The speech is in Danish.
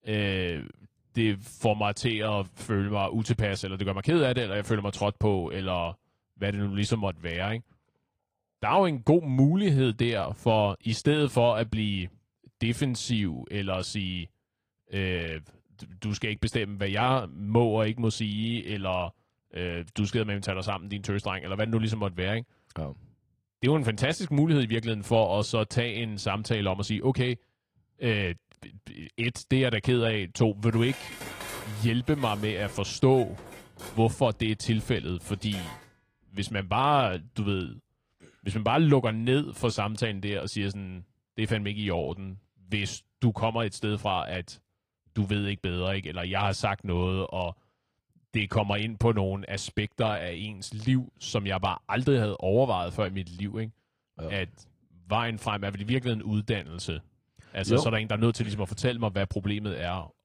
øh, det får mig til at føle mig utilpas, eller det gør mig ked af det, eller jeg føler mig trådt på, eller hvad det nu ligesom måtte være. Ikke? Der er jo en god mulighed der, for i stedet for at blive defensiv, eller at sige, øh, du skal ikke bestemme, hvad jeg må og ikke må sige, eller øh, du skal have med mellem tage dig sammen, din tøsdreng, eller hvad det nu ligesom måtte være. Ikke? Ja. Det er jo en fantastisk mulighed i virkeligheden, for at så tage en samtale om og sige, okay, øh, et, det er jeg da ked af, to, vil du ikke hjælpe mig med at forstå, hvorfor det er tilfældet, fordi hvis man bare, du ved, hvis man bare lukker ned for samtalen der og siger sådan, det er fandme ikke i orden. Hvis du kommer et sted fra, at du ved ikke bedre, ikke eller jeg har sagt noget, og det kommer ind på nogle aspekter af ens liv, som jeg bare aldrig havde overvejet før i mit liv. Ikke? Ja. At vejen frem er i virkeligheden en uddannelse. Altså jo. så er der en, der er nødt til ligesom, at fortælle mig, hvad problemet er.